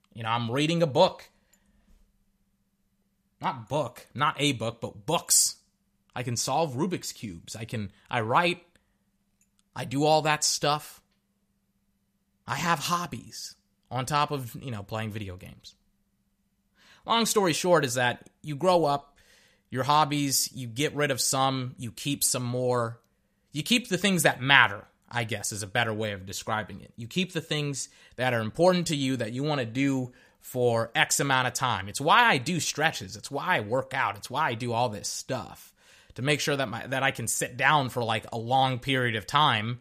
you know i'm reading a book not book not a book but books i can solve rubik's cubes i can i write i do all that stuff I have hobbies on top of, you know, playing video games. Long story short is that you grow up, your hobbies, you get rid of some, you keep some more. You keep the things that matter, I guess is a better way of describing it. You keep the things that are important to you that you want to do for x amount of time. It's why I do stretches, it's why I work out, it's why I do all this stuff to make sure that my that I can sit down for like a long period of time.